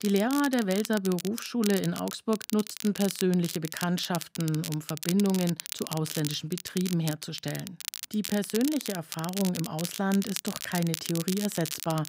die Lehrer der Welser Berufsschule in Augsburg nutzten persönliche Bekanntschaften, um Verbindungen zu ausländischen Betrieben herzustellen. Die persönliche Erfahrung im Ausland ist doch keine Theorie ersetzbar.